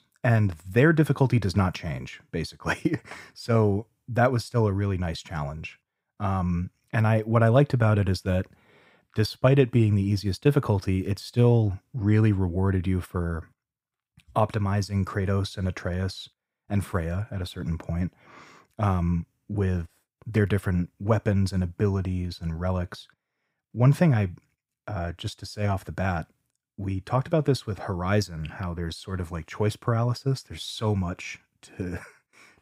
and their difficulty does not change basically. so that was still a really nice challenge. Um, and I what I liked about it is that, despite it being the easiest difficulty, it still really rewarded you for optimizing Kratos and Atreus and Freya at a certain point um, with their different weapons and abilities and relics one thing i uh, just to say off the bat we talked about this with horizon how there's sort of like choice paralysis there's so much to